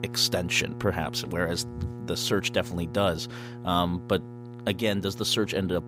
extension, perhaps. Whereas the search definitely does. Um, but again, does the search end up